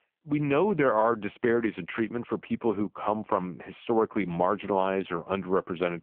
We know there are disparities in treatment for people who come from historically marginalized or